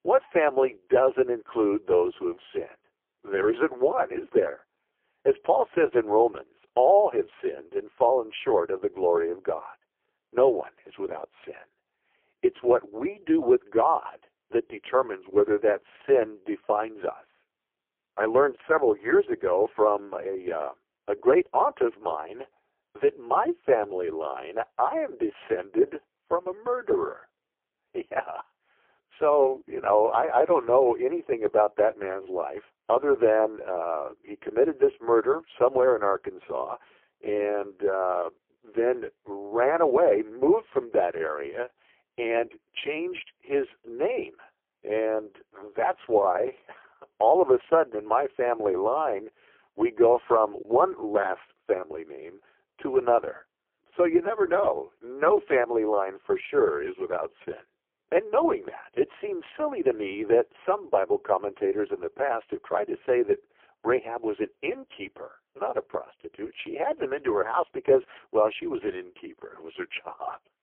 what family doesn't include those who have sinned? There isn't one, is there? As Paul says in Romans, all have sinned and fallen short of the glory of God. No one is without sin. It's what we do with God that determines whether that sin defines us. I learned several years ago from a, uh, a great aunt of mine. That my family line, I am descended from a murderer. Yeah. So, you know, I, I don't know anything about that man's life other than uh, he committed this murder somewhere in Arkansas and uh, then ran away, moved from that area, and changed his name. And that's why all of a sudden in my family line, we go from one last family name to another. So you never know, no family line for sure is without sin. And knowing that, it seems silly to me that some Bible commentators in the past have tried to say that Rahab was an innkeeper, not a prostitute. She had them into her house because well, she was an innkeeper. It was her job.